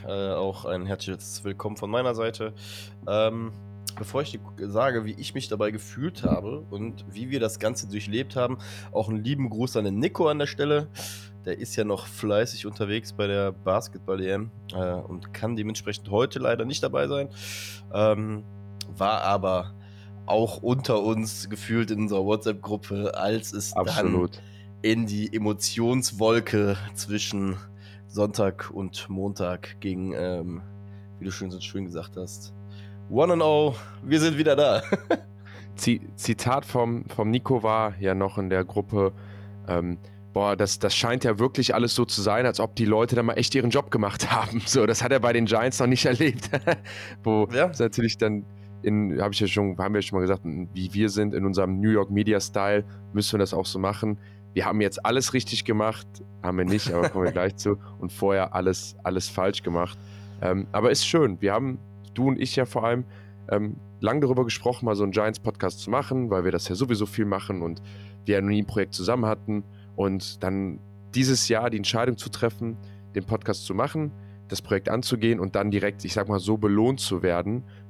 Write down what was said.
auch ein herzliches Willkommen von meiner Seite. Ähm, bevor ich dir sage, wie ich mich dabei gefühlt habe und wie wir das Ganze durchlebt haben, auch einen lieben Gruß an den Nico an der Stelle. Der ist ja noch fleißig unterwegs bei der Basketball-EM äh, und kann dementsprechend heute leider nicht dabei sein. Ähm, war aber. Auch unter uns gefühlt in unserer WhatsApp-Gruppe, als es Absolut. dann in die Emotionswolke zwischen Sonntag und Montag ging, ähm, wie du schön, so schön gesagt hast. One and all, wir sind wieder da. Z- Zitat vom, vom Nico war ja noch in der Gruppe. Ähm, boah, das, das scheint ja wirklich alles so zu sein, als ob die Leute da mal echt ihren Job gemacht haben. So, das hat er bei den Giants noch nicht erlebt, wo ja. es natürlich dann. In, hab ich ja schon, haben wir ja schon mal gesagt, wie wir sind in unserem New York Media Style, müssen wir das auch so machen. Wir haben jetzt alles richtig gemacht, haben wir nicht, aber kommen wir gleich zu, und vorher alles, alles falsch gemacht. Ähm, aber ist schön, wir haben, du und ich ja vor allem, ähm, lang darüber gesprochen, mal so einen Giants Podcast zu machen, weil wir das ja sowieso viel machen und wir ja noch nie ein Projekt zusammen hatten. Und dann dieses Jahr die Entscheidung zu treffen, den Podcast zu machen. Das Projekt anzugehen und dann direkt, ich sag mal, so belohnt zu werden